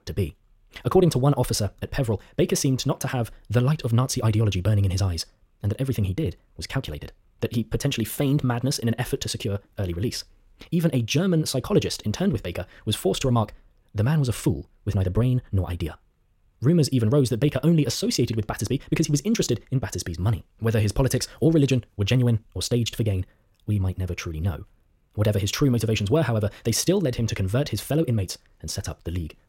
to be. According to one officer at Peveril, Baker seemed not to have the light of Nazi ideology burning in his eyes, and that everything he did was calculated, that he potentially feigned madness in an effort to secure early release. Even a German psychologist interned with Baker was forced to remark, The man was a fool with neither brain nor idea. Rumors even rose that Baker only associated with Battersby because he was interested in Battersby's money. Whether his politics or religion were genuine or staged for gain, we might never truly know. Whatever his true motivations were, however, they still led him to convert his fellow inmates and set up the League